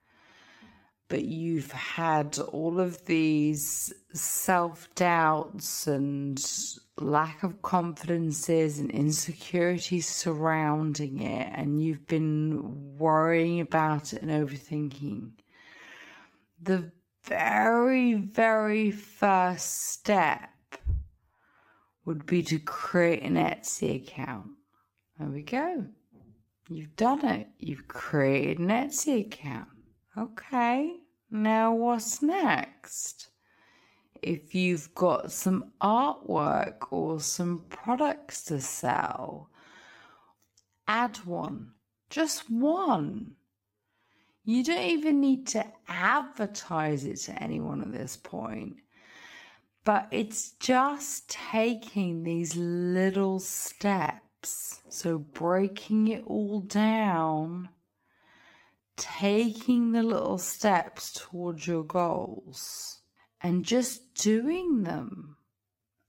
but you've had all of these self doubts and lack of confidences and insecurities surrounding it, and you've been worrying about it and overthinking. The very, very first step would be to create an Etsy account. There we go. You've done it. You've created an Etsy account. Okay, now what's next? If you've got some artwork or some products to sell, add one, just one. You don't even need to advertise it to anyone at this point, but it's just taking these little steps. So breaking it all down, taking the little steps towards your goals and just doing them.